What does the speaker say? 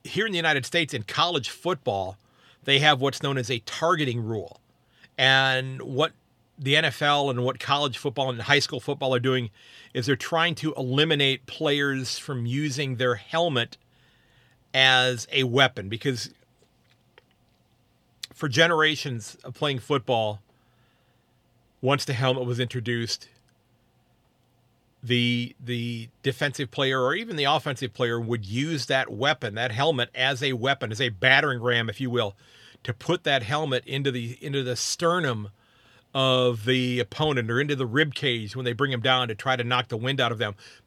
here in the United States, in college football, they have what's known as a targeting rule. And what the NFL and what college football and high school football are doing is they're trying to eliminate players from using their helmet as a weapon. Because for generations of playing football, once the helmet was introduced, the the defensive player or even the offensive player would use that weapon that helmet as a weapon as a battering ram if you will to put that helmet into the into the sternum of the opponent or into the rib cage when they bring him down to try to knock the wind out of them